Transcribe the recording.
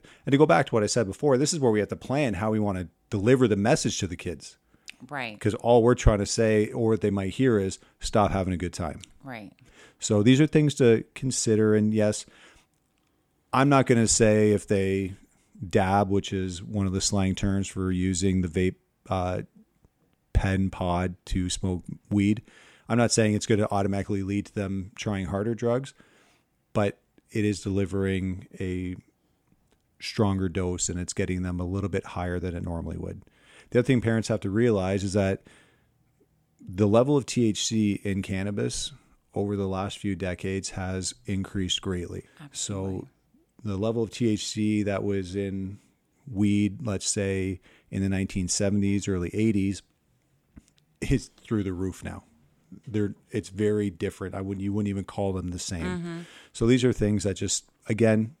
And to go back to what I said before, this is where we have to plan how we want to deliver the message to the kids. Right. Because all we're trying to say, or they might hear is stop having a good time. Right. So these are things to consider. And yes, I'm not going to say if they dab, which is one of the slang terms for using the vape, uh, Pen pod to smoke weed. I'm not saying it's going to automatically lead to them trying harder drugs, but it is delivering a stronger dose and it's getting them a little bit higher than it normally would. The other thing parents have to realize is that the level of THC in cannabis over the last few decades has increased greatly. Absolutely. So the level of THC that was in weed, let's say in the 1970s, early 80s, it's through the roof now They're, it's very different i wouldn't you wouldn't even call them the same mm-hmm. so these are things that just again